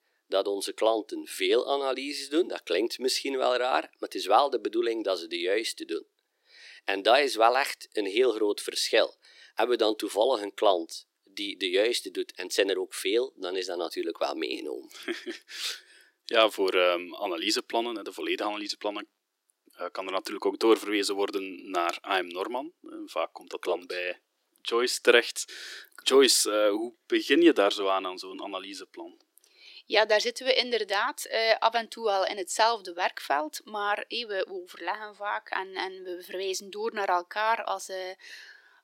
dat onze klanten veel analyses doen. Dat klinkt misschien wel raar, maar het is wel de bedoeling dat ze de juiste doen. En dat is wel echt een heel groot verschil. Hebben we dan toevallig een klant die de juiste doet en het zijn er ook veel, dan is dat natuurlijk wel meegenomen. Ja, voor um, analyseplannen, de volledige analyseplannen, kan er natuurlijk ook doorverwezen worden naar AM Norman. Vaak komt dat dan bij Joyce terecht. Joyce, uh, hoe begin je daar zo aan, aan zo'n analyseplan? Ja, daar zitten we inderdaad uh, af en toe al in hetzelfde werkveld, maar hey, we overleggen vaak en, en we verwijzen door naar elkaar als. Uh,